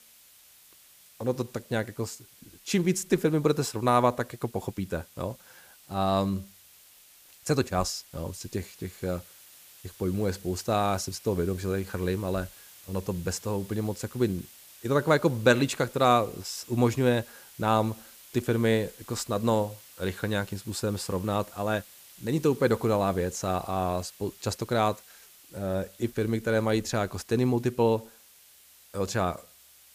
ono to tak nějak jako... Čím víc ty filmy budete srovnávat, tak jako pochopíte. Jo? Chce to čas. Jo? Vlastně těch, těch, těch pojmů je spousta, já jsem si toho vědom, že tady chrlim, ale ono to bez toho úplně moc, jakoby, je to taková jako berlička, která umožňuje nám ty firmy jako snadno rychle nějakým způsobem srovnat, ale není to úplně dokonalá věc a, a častokrát e, i firmy, které mají třeba jako stejný multiple, jo,